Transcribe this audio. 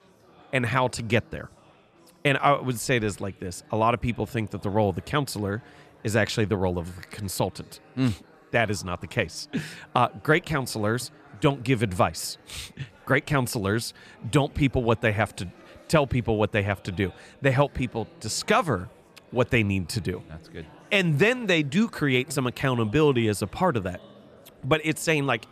and how to get there. And I would say this like this a lot of people think that the role of the counselor is actually the role of the consultant. Mm that is not the case uh, great counselors don't give advice great counselors don't people what they have to tell people what they have to do they help people discover what they need to do that's good and then they do create some accountability as a part of that but it's saying like